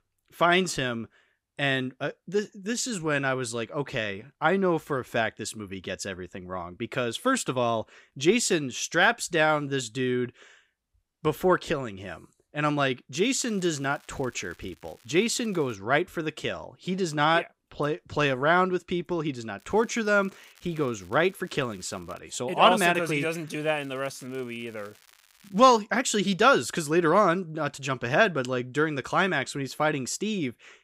finds him and uh, this this is when I was like, "Okay, I know for a fact this movie gets everything wrong because first of all, Jason straps down this dude before killing him." And I'm like, "Jason does not torture people. Jason goes right for the kill. He does not yeah. Play play around with people. He does not torture them. He goes right for killing somebody. So it automatically, does he doesn't do that in the rest of the movie either. Well, actually, he does because later on, not to jump ahead, but like during the climax when he's fighting Steve,